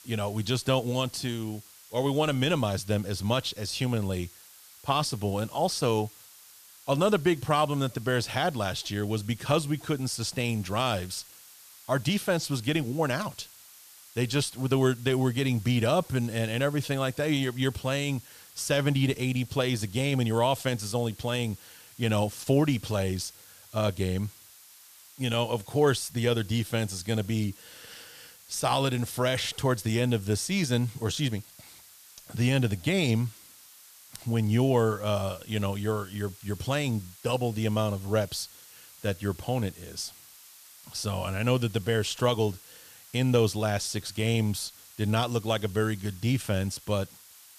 you know, we just don't want to, or we want to minimize them as much as humanly possible. And also, another big problem that the Bears had last year was because we couldn't sustain drives, our defense was getting worn out. They just they were they were getting beat up and and, and everything like that. You're, you're playing seventy to eighty plays a game, and your offense is only playing, you know, forty plays a game. You know, of course, the other defense is going to be solid and fresh towards the end of the season, or excuse me, the end of the game, when you're, uh, you know, you're you're you're playing double the amount of reps that your opponent is. So, and I know that the Bears struggled in those last six games did not look like a very good defense but